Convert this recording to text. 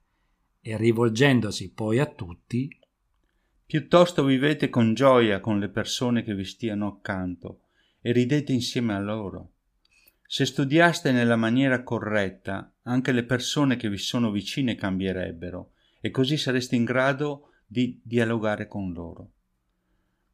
e rivolgendosi poi a tutti Piuttosto vivete con gioia con le persone che vi stiano accanto e ridete insieme a loro. Se studiaste nella maniera corretta, anche le persone che vi sono vicine cambierebbero, e così sareste in grado di dialogare con loro.